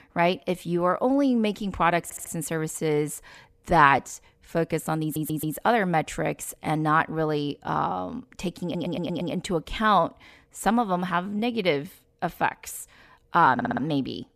Right? If you are only making products and services that focus on these other metrics and not really um, taking into account, some of them have negative effects. Uh, maybe